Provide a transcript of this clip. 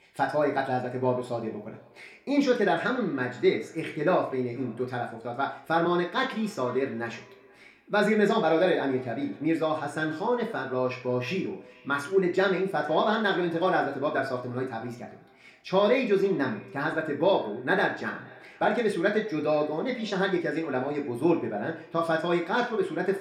فتوای قتل حضرت باب رو صادر بکنند. این شد که در همون مجلس اختلاف بین این دو طرف افتاد و فرمان قتلی صادر نشد وزیر نظام برادر امیر کبیر میرزا حسن خان فراش باشی رو مسئول جمع این ها و هم نقل و انتقال حضرت باب در ساختمان های تبریز کرده بود چاره ای جز این نموند که حضرت باب رو نه در جمع بلکه به صورت جداگانه پیش هر یکی از این علمای بزرگ ببرند تا فتوای قتل رو به صورت